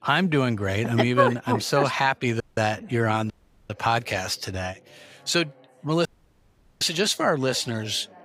I'm doing great. I'm even. I'm so happy that you're on the podcast today. So, Melissa, just for our listeners,